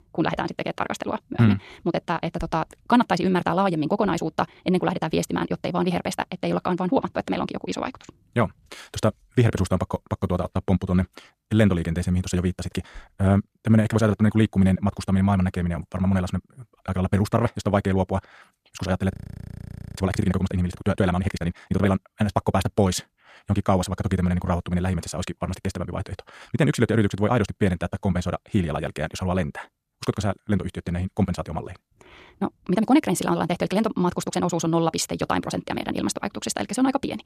kun lähdetään sitten tekemään tarkastelua myöhemmin. Mm. Mutta että, että tota, kannattaisi ymmärtää laajemmin kokonaisuutta ennen kuin lähdetään viestimään, jottei vaan viherpestä, ettei ollakaan vaan huomattu, että meillä onkin joku iso vaikutus. Joo. Tuosta viherpesusta on pakko, pakko, tuota ottaa pomppu tuonne lentoliikenteeseen, mihin tuossa jo viittasitkin. Öö, Tämmöinen ehkä voisi ajatella, että niin liikkuminen, matkustaminen, maailman näkeminen on varmaan monella aika lailla perustarve, josta on vaikea luopua. Joskus ajattelee, että se voi olla ehkä siitäkin näkökulmasta inhimillistä, että kun työ, työelämä on niin hektistä, niin, niin tuota välillä on ns. pakko päästä pois Jonkin kauassa, vaikka toki tämmöinen niin rauhoittuminen lähimetsässä olisikin varmasti kestävämpi vaihtoehto. Miten yksilöt ja yritykset voi aidosti pienentää tai kompensoida hiilijalanjälkeään, jos haluaa lentää? Uskotko sinä lentoyhtiöiden näihin kompensaatiomalleihin? No... Mitä me on ollaan tehty? Eli lentomatkustuksen osuus on 0, jotain prosenttia meidän ilmastovaikutuksesta, eli se on aika pieni.